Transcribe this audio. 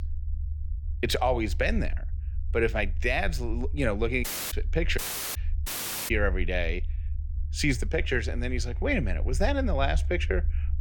It's always been there, but if my dad's, you know, looking pictures, see her every day, sees the pictures, and then he's like, "Wait a minute, was that in the last picture?